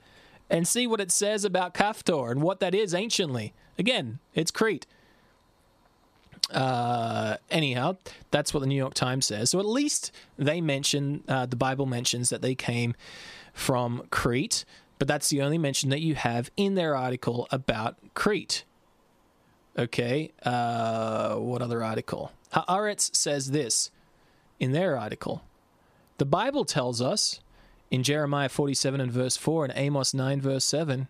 and see what it says about Kaftor and what that is. Anciently, again, it's Crete. Uh, anyhow, that's what the New York Times says. So at least they mention uh, the Bible mentions that they came from Crete, but that's the only mention that you have in their article about Crete. Okay. Uh, what other article? Haaretz says this in their article. The Bible tells us in Jeremiah forty-seven and verse four and Amos nine verse seven.